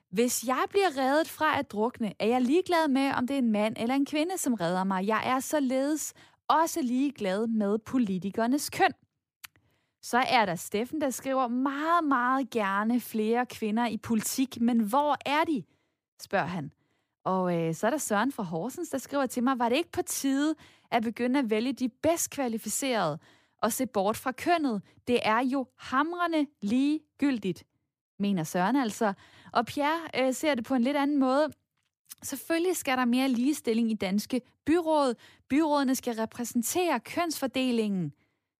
hvis jeg bliver reddet fra at drukne, er jeg ligeglad med, om det er en mand eller en kvinde, som redder mig. Jeg er så således. Også glad med politikernes køn. Så er der Steffen, der skriver meget, meget gerne flere kvinder i politik, men hvor er de? spørger han. Og øh, så er der Søren fra Horsens, der skriver til mig: Var det ikke på tide at begynde at vælge de bedst kvalificerede og se bort fra kønnet? Det er jo hamrende ligegyldigt, mener Søren altså. Og Pierre øh, ser det på en lidt anden måde. Selvfølgelig skal der mere ligestilling i danske byråd. Byrådene skal repræsentere kønsfordelingen.